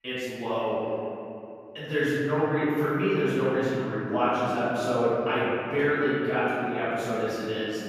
it's low. There's no re for me, there's no reason to rewatch this episode. I barely got through the episode as it is